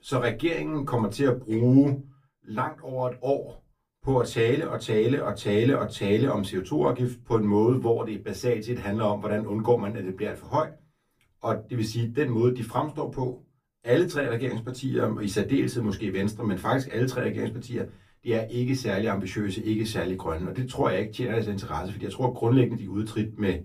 Så, så regeringen kommer til at bruge langt over et år på at tale og tale og tale og tale om CO2-afgift på en måde, hvor det basalt set handler om, hvordan undgår man, at det bliver alt for højt. Og det vil sige, at den måde, de fremstår på, alle tre regeringspartier, og i særdeleshed måske Venstre, men faktisk alle tre regeringspartier, de er ikke særlig ambitiøse, ikke særlig grønne. Og det tror jeg ikke tjener deres interesse, fordi jeg tror grundlæggende, de er udtrit med,